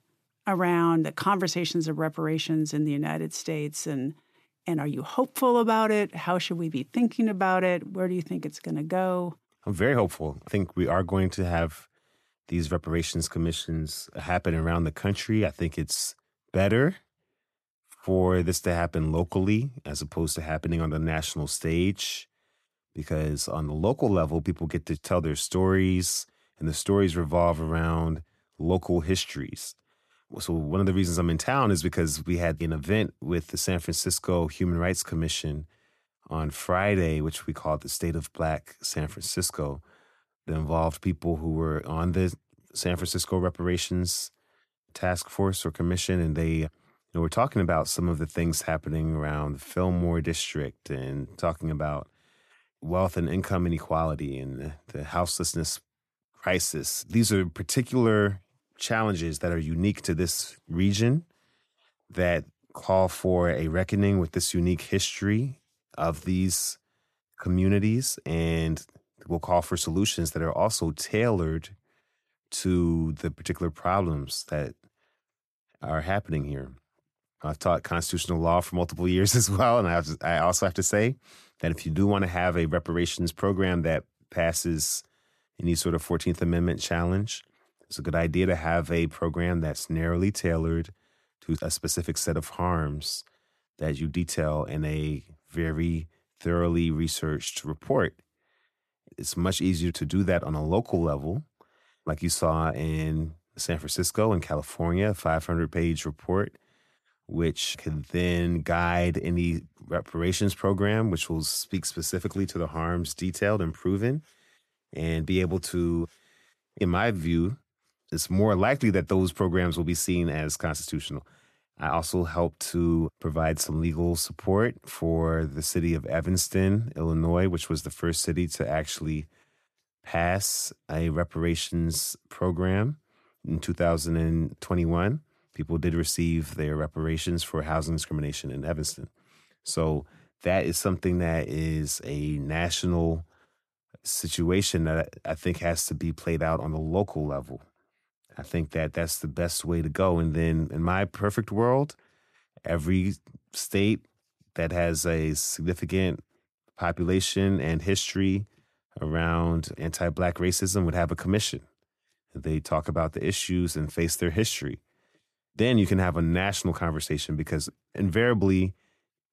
around the conversations of reparations in the United States and and are you hopeful about it? How should we be thinking about it? Where do you think it's going to go? I'm very hopeful. I think we are going to have these reparations commissions happen around the country. I think it's better for this to happen locally as opposed to happening on the national stage. Because on the local level, people get to tell their stories, and the stories revolve around local histories so one of the reasons i'm in town is because we had an event with the san francisco human rights commission on friday which we called the state of black san francisco that involved people who were on the san francisco reparations task force or commission and they you know, were talking about some of the things happening around the fillmore district and talking about wealth and income inequality and the, the houselessness crisis these are particular Challenges that are unique to this region that call for a reckoning with this unique history of these communities and will call for solutions that are also tailored to the particular problems that are happening here. I've taught constitutional law for multiple years as well, and I, have to, I also have to say that if you do want to have a reparations program that passes any sort of 14th Amendment challenge, it's a good idea to have a program that's narrowly tailored to a specific set of harms that you detail in a very thoroughly researched report. It's much easier to do that on a local level, like you saw in San Francisco and California, a 500 page report, which can then guide any reparations program, which will speak specifically to the harms detailed and proven, and be able to, in my view, it's more likely that those programs will be seen as constitutional. I also helped to provide some legal support for the city of Evanston, Illinois, which was the first city to actually pass a reparations program in 2021. People did receive their reparations for housing discrimination in Evanston. So that is something that is a national situation that I think has to be played out on the local level. I think that that's the best way to go. And then, in my perfect world, every state that has a significant population and history around anti black racism would have a commission. They talk about the issues and face their history. Then you can have a national conversation because, invariably,